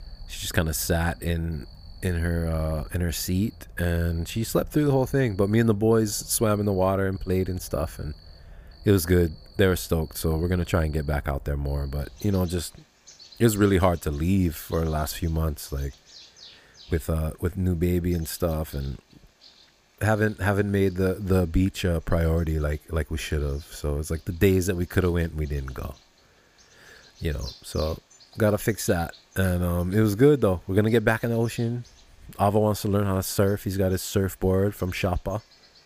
she just kind of sat in in her uh in her seat and she slept through the whole thing but me and the boys swam in the water and played and stuff and it was good they were stoked, so we're gonna try and get back out there more. But you know, just it was really hard to leave for the last few months, like with uh with new baby and stuff, and haven't haven't made the the beach a priority like like we should have. So it's like the days that we could've went, we didn't go. You know, so gotta fix that. And um it was good though. We're gonna get back in the ocean. Ava wants to learn how to surf. He's got his surfboard from Shapa.